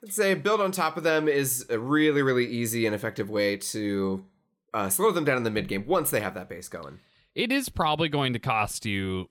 say build on top of them is a really, really easy and effective way to uh, slow them down in the mid game once they have that base going. It is probably going to cost you